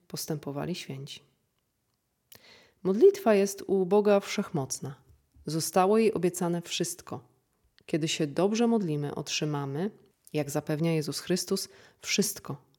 postępowali święci. Modlitwa jest u Boga wszechmocna. Zostało jej obiecane wszystko. Kiedy się dobrze modlimy, otrzymamy, jak zapewnia Jezus Chrystus, wszystko.